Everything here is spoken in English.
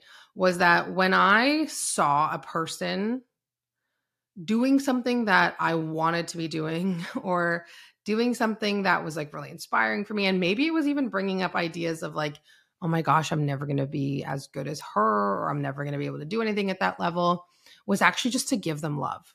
was that when I saw a person doing something that I wanted to be doing or doing something that was like really inspiring for me, and maybe it was even bringing up ideas of like, oh my gosh, I'm never going to be as good as her, or I'm never going to be able to do anything at that level, was actually just to give them love.